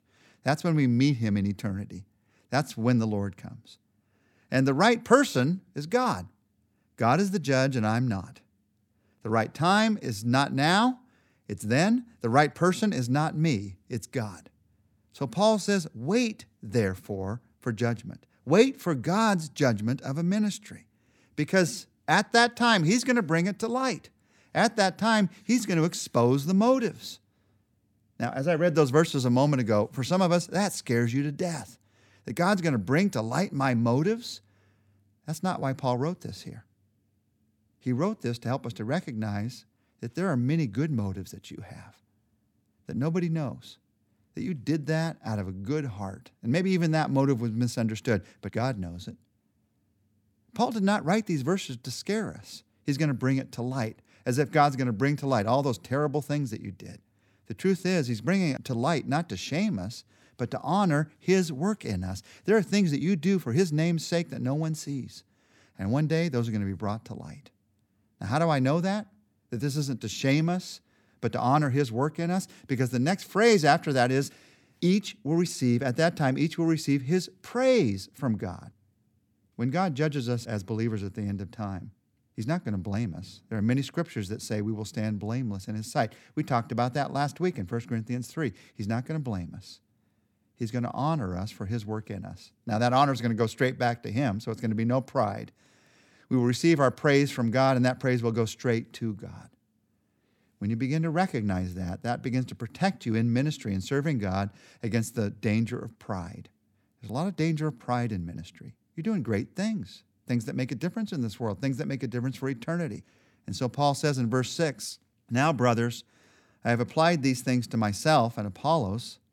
That's when we meet Him in eternity. That's when the Lord comes. And the right person is God. God is the judge, and I'm not. The right time is not now. It's then the right person is not me, it's God. So Paul says, wait, therefore, for judgment. Wait for God's judgment of a ministry. Because at that time, He's going to bring it to light. At that time, He's going to expose the motives. Now, as I read those verses a moment ago, for some of us, that scares you to death. That God's going to bring to light my motives? That's not why Paul wrote this here. He wrote this to help us to recognize. That there are many good motives that you have, that nobody knows, that you did that out of a good heart. And maybe even that motive was misunderstood, but God knows it. Paul did not write these verses to scare us. He's going to bring it to light, as if God's going to bring to light all those terrible things that you did. The truth is, he's bringing it to light not to shame us, but to honor his work in us. There are things that you do for his name's sake that no one sees. And one day, those are going to be brought to light. Now, how do I know that? That this isn't to shame us, but to honor his work in us. Because the next phrase after that is, each will receive, at that time, each will receive his praise from God. When God judges us as believers at the end of time, he's not going to blame us. There are many scriptures that say we will stand blameless in his sight. We talked about that last week in 1 Corinthians 3. He's not going to blame us, he's going to honor us for his work in us. Now, that honor is going to go straight back to him, so it's going to be no pride. We will receive our praise from God, and that praise will go straight to God. When you begin to recognize that, that begins to protect you in ministry and serving God against the danger of pride. There's a lot of danger of pride in ministry. You're doing great things, things that make a difference in this world, things that make a difference for eternity. And so Paul says in verse 6 Now, brothers, I have applied these things to myself and Apollos